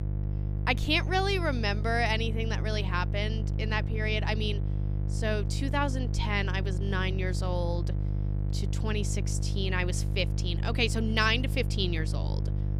I can't really remember anything that really happened in that period. I mean, so 2010 I was 9 years old to 2016 I was 15. Okay, so 9 to 15 years old.